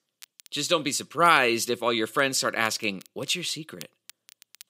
just don't be surprised if all your friends start asking what's your secret